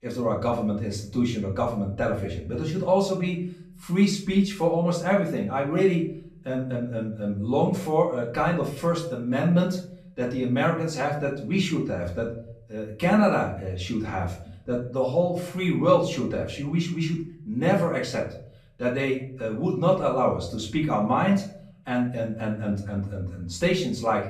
if there are government institutions or government television, but there should also be free speech for almost everything. I really am, am, am, am long for a kind of First Amendment that the Americans have, that we should have, that uh, Canada uh, should have, that the whole free world should have. We should never accept that they uh, would not allow us to speak our minds, and, and, and, and, and, and, and stations like